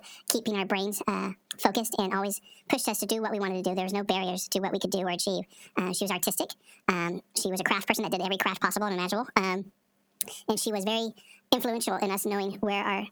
keeping our brains uh, focused, and always pushed us to do what we wanted to do. There was no barriers to what we could do or achieve. Uh, she was artistic. Um, she was a craft person that did every craft possible and imaginable, um, and she was very. Influential in us knowing where our